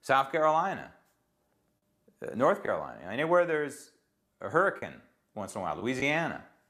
South Carolina, North Carolina, anywhere there's a hurricane once in a while, Louisiana,